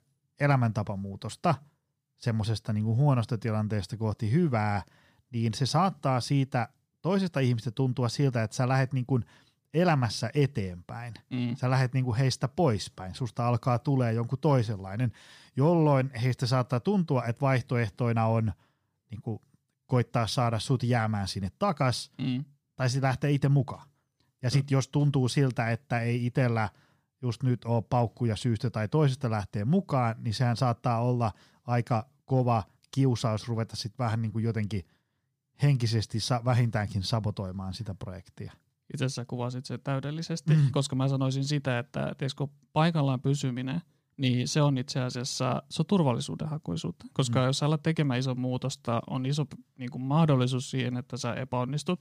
elämäntapamuutosta semmoisesta niin huonosta tilanteesta kohti hyvää, niin se saattaa siitä toisesta ihmistä tuntua siltä, että sä lähet niin kuin elämässä eteenpäin. Mm. Sä lähet niin kuin heistä poispäin. Susta alkaa tulee jonkun toisenlainen, jolloin heistä saattaa tuntua, että vaihtoehtoina on niin kuin koittaa saada sut jäämään sinne takas, mm. tai sitten lähtee itse mukaan. Ja sitten jos tuntuu siltä, että ei itellä just nyt ole paukkuja syystä tai toisesta lähtee mukaan, niin sehän saattaa olla aika kova kiusaus ruveta sitten vähän niin kuin jotenkin henkisesti vähintäänkin sabotoimaan sitä projektia. Itse asiassa kuvasit se täydellisesti, mm. koska mä sanoisin sitä, että tiesko, paikallaan pysyminen – niin, se on itse asiassa, se on turvallisuudenhakuisuutta, koska mm. jos sä alat tekemään iso muutosta, on iso niin kuin mahdollisuus siihen, että sä epäonnistut.